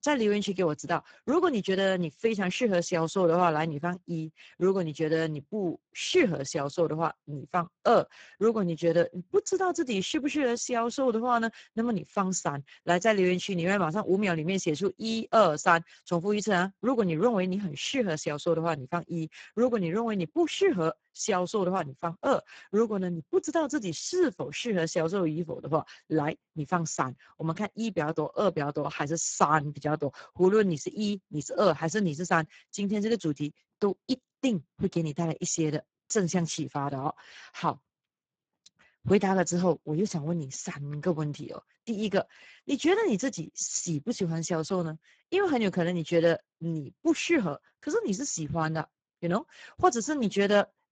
在留言区给我知道。如果你觉得你非常适合销售的话，来你放一；如果你觉得你不适合销售的话，你放二；如果你觉得你不知道自己适不适合销售的话呢，那么你放三。来，在留言区里面马上五秒里面写出一二三，重复一次啊。如果你认为你很适合销售的话，你放一；如果你认为你不适合。销售的话，你放二。如果呢，你不知道自己是否适合销售与否的话，来，你放三。我们看一比较多，二比较多，还是三比较多。无论你是一，你是二，还是你是三，今天这个主题都一定会给你带来一些的正向启发的哦。好，回答了之后，我又想问你三个问题哦。第一个，你觉得你自己喜不喜欢销售呢？因为很有可能你觉得你不适合，可是你是喜欢的，You know，或者是你觉得。